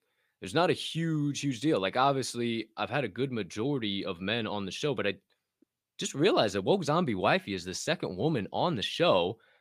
there's not a huge huge deal. Like, obviously, I've had a good majority of men on the show, but I just realized that Woke Zombie Wifey is the second woman on the show.